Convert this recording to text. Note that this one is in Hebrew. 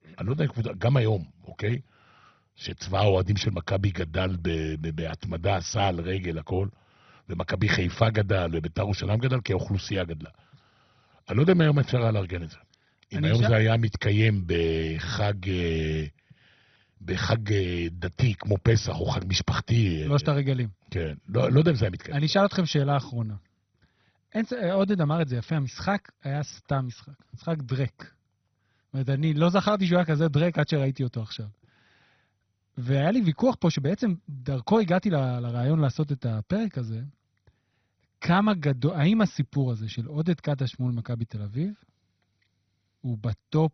אני לא יודע אם קבוצה, גם היום, אוקיי? שצבא האוהדים של מכבי גדל ב... ב... בהתמדה, עשה על רגל, הכל, ומכבי חיפה גדל, וביתר ירושלים גדל, כי האוכלוסייה גדלה. אני לא יודע אם היום אפשר היה לארגן את זה. אם היום שאל... זה היה מתקיים בחג, בחג דתי, כמו פסח, או חג משפחתי... שלושת הרגלים. כן, לא, לא יודע אם זה היה מתקיים. אני אשאל אתכם שאלה אחרונה. אין... עודד אמר את זה יפה, המשחק היה סתם משחק, משחק דרק. זאת אני לא זכרתי שהוא היה כזה דרק עד שראיתי אותו עכשיו. והיה לי ויכוח פה שבעצם דרכו הגעתי ל... לרעיון לעשות את הפרק הזה, כמה גדול, האם הסיפור הזה של עודד קטש מול מכבי תל אביב הוא